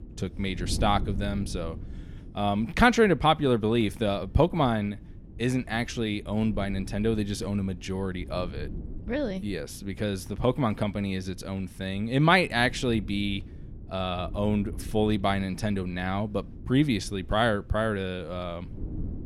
took major stock of them. So, Um, contrary to popular belief, the Pokemon isn't actually owned by Nintendo. They just own a majority of it. Really? Yes, because the Pokemon company is its own thing. It might actually be uh, owned fully by Nintendo now, but previously, prior prior to uh,